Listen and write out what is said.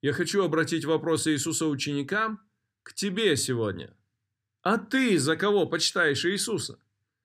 Я хочу обратить вопросы Иисуса ученикам к тебе сегодня – а ты за кого почитаешь Иисуса?